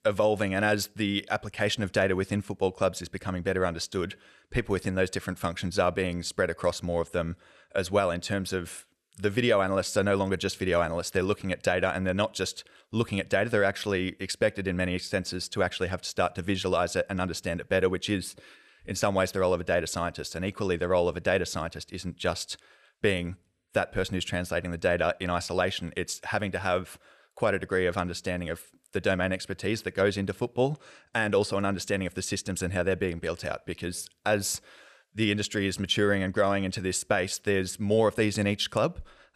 evolving and as the application of data within football clubs is becoming better understood, people within those different functions are being spread across more of them as well in terms of the video analysts are no longer just video analysts, they're looking at data and they're not just looking at data, they're actually expected in many senses to actually have to start to visualise it and understand it better, which is, in some ways, the role of a data scientist. and equally, the role of a data scientist isn't just being. That person who's translating the data in isolation. It's having to have quite a degree of understanding of the domain expertise that goes into football and also an understanding of the systems and how they're being built out. Because as the industry is maturing and growing into this space, there's more of these in each club